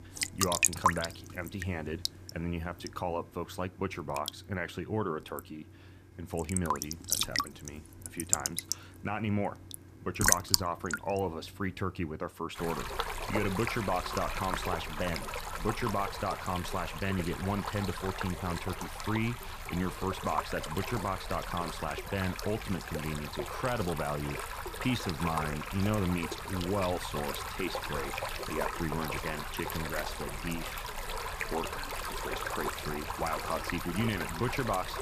you often come back empty handed and then you have to call up folks like butcherbox and actually order a turkey in full humility that's happened to me a few times not anymore butcherbox is offering all of us free turkey with our first order you go to butcherbox.com slash ben butcherbox.com slash ben you get one 10 to 14 pound turkey free in your first box that's butcherbox.com slash ben ultimate convenience incredible value peace of mind you know the meat's well sourced tastes great they got free range organic chicken grass-fed beef pork that's raised crepe free wild-caught seafood you name it